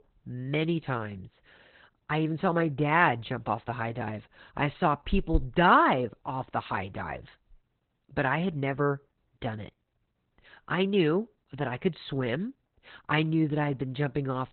many times. I even saw my dad jump off the high dive, I saw people dive off the high dive, but I had never done it. I knew. That I could swim. I knew that I had been jumping off